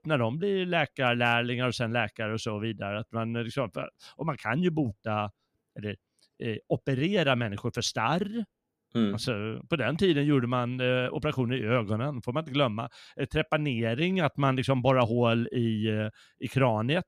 när de blir lärlingar och sen läkare och så vidare. Att man, och man kan ju bota, eller operera människor för starr. Mm. Alltså, på den tiden gjorde man operationer i ögonen, får man inte glömma. Trepanering, att man liksom borrar hål i, i